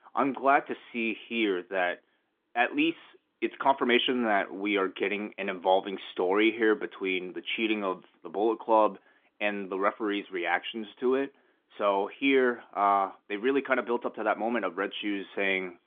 I'm glad to see here that at least it's confirmation that we are getting an evolving story here between the cheating of the Bullet Club and the referee's reactions to it. So here, uh, they really kind of built up to that moment of Red Shoes saying